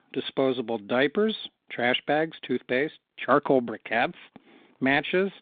disposable diapers, trash bags, toothpaste, charcoal briquettes, matches,